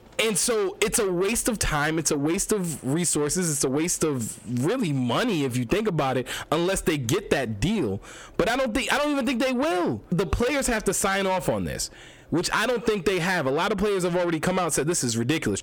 And so it's a waste of time. It's a waste of resources. It's a waste of really money, if you think about it, unless they get that deal. But I don't think I don't even think they will. The players have to sign off on this, which I don't think they have. A lot of players have already come out, and said this is ridiculous.